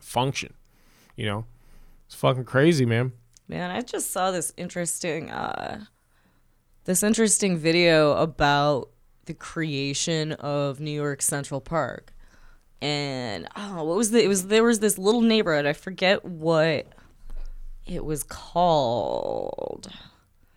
function. You know, it's fucking crazy, man. Man, I just saw this interesting, uh, this interesting video about the creation of New York Central Park, and oh, what was the, It was there was this little neighborhood. I forget what it was called